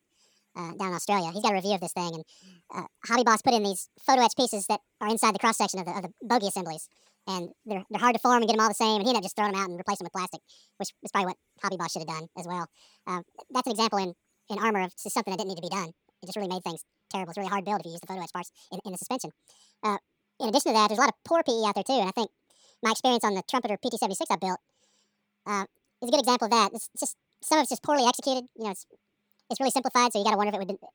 uh, down in Australia. He's got a review of this thing and uh, Hobby Boss put in these photo etched pieces that are inside the cross section of the of the bogie assemblies, and they're they're hard to form and get them all the same. And he ended up just throwing them out and replacing them with plastic, which was probably what Hobby Boss should have done as well. Uh, that's an example in in armor of just something that didn't need to be done it just really made things terrible it's really a hard build if you use the photo edge parts in in the suspension uh in addition to that there's a lot of poor pe out there too and i think my experience on the trumpeter pt76 i built uh, is a good example of that it's, it's just some of it's just poorly executed you know it's it's really simplified so you got to wonder if it would be. been